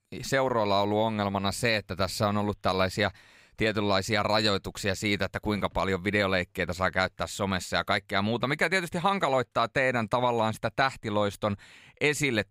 on ollut ongelmana se, että tässä on ollut tällaisia Tietynlaisia rajoituksia siitä, että kuinka paljon videoleikkeitä saa käyttää somessa ja kaikkea muuta, mikä tietysti hankaloittaa teidän tavallaan sitä tähtiloiston esille